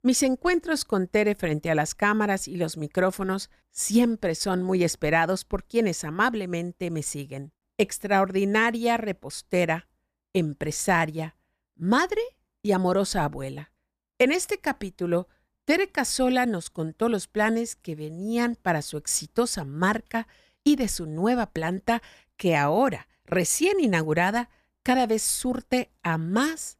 Mis encuentros con Tere frente a las cámaras y los micrófonos siempre son muy esperados por quienes amablemente me siguen. Extraordinaria repostera, empresaria, madre y amorosa abuela. En este capítulo... Tere Casola nos contó los planes que venían para su exitosa marca y de su nueva planta, que ahora, recién inaugurada, cada vez surte a más